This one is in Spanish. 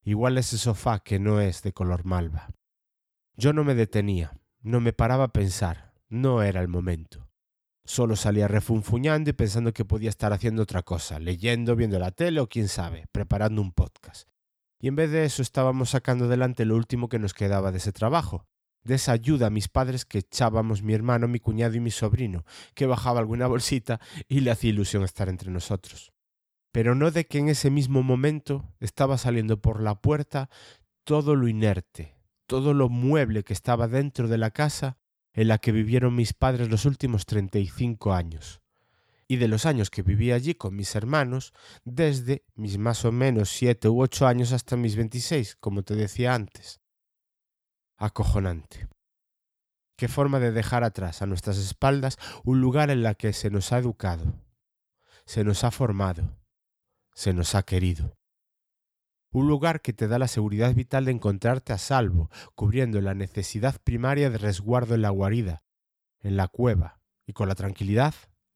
igual ese sofá que no es de color malva. Yo no me detenía, no me paraba a pensar, no era el momento. Solo salía refunfuñando y pensando que podía estar haciendo otra cosa, leyendo, viendo la tele o quién sabe, preparando un podcast. Y en vez de eso estábamos sacando adelante lo último que nos quedaba de ese trabajo de esa ayuda a mis padres que echábamos mi hermano, mi cuñado y mi sobrino, que bajaba alguna bolsita y le hacía ilusión estar entre nosotros. Pero no de que en ese mismo momento estaba saliendo por la puerta todo lo inerte, todo lo mueble que estaba dentro de la casa en la que vivieron mis padres los últimos 35 años, y de los años que vivía allí con mis hermanos, desde mis más o menos 7 u 8 años hasta mis 26, como te decía antes. Acojonante. Qué forma de dejar atrás, a nuestras espaldas, un lugar en el que se nos ha educado, se nos ha formado, se nos ha querido. Un lugar que te da la seguridad vital de encontrarte a salvo, cubriendo la necesidad primaria de resguardo en la guarida, en la cueva, y con la tranquilidad